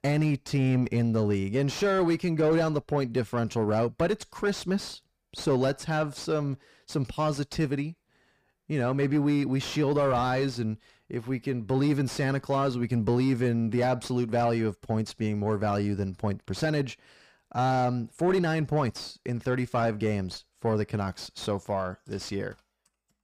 any team in the league. And sure we can go down the point differential route, but it's Christmas so let's have some, some positivity. you know maybe we we shield our eyes and if we can believe in Santa Claus we can believe in the absolute value of points being more value than point percentage. Um, 49 points in 35 games for the Canucks so far this year.